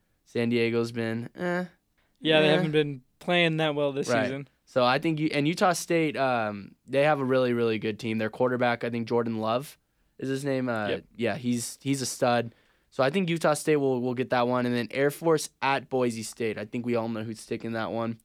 san diego's been eh, yeah, yeah they haven't been playing that well this right. season so I think you and Utah State, um, they have a really, really good team. Their quarterback, I think Jordan Love, is his name. Uh, yep. Yeah, he's he's a stud. So I think Utah State will will get that one. And then Air Force at Boise State. I think we all know who's sticking that one.